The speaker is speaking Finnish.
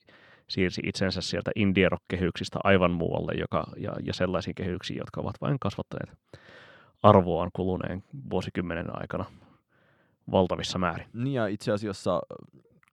siirsi itsensä sieltä Indierok-kehyksistä aivan muualle joka, ja, ja sellaisiin kehyksiin, jotka ovat vain kasvattaneet. Arvoa on kuluneen vuosikymmenen aikana valtavissa määrin. Niin ja itse asiassa